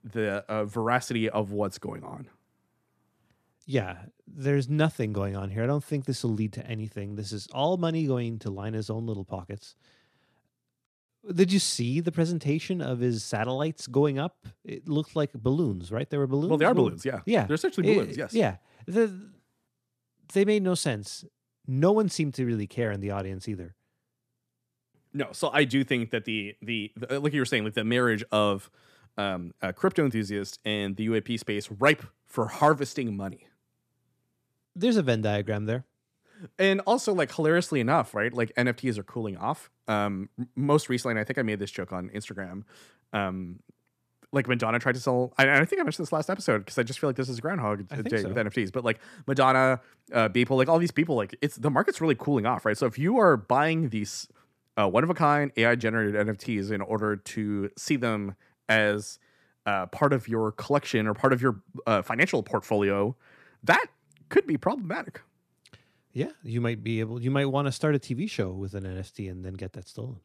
the uh, veracity of what's going on. Yeah, there's nothing going on here. I don't think this will lead to anything. This is all money going to Lina's own little pockets. Did you see the presentation of his satellites going up? It looked like balloons, right? They were balloons. Well, they are balloons, Balloon. yeah. yeah. They're essentially balloons, it, yes. Yeah. The, they made no sense. No one seemed to really care in the audience either. No, so I do think that the the, the like you were saying like the marriage of um, a crypto enthusiast and the UAP space ripe for harvesting money. There's a Venn diagram there. And also, like, hilariously enough, right? Like, NFTs are cooling off. Um, most recently, and I think I made this joke on Instagram, um, like, Madonna tried to sell. And I think I mentioned this last episode because I just feel like this is a groundhog day so. with NFTs, but like, Madonna, people, uh, like, all these people, like, it's the market's really cooling off, right? So, if you are buying these uh, one of a kind AI generated NFTs in order to see them as uh, part of your collection or part of your uh, financial portfolio, that could be problematic yeah you might be able you might want to start a tv show with an nft and then get that stolen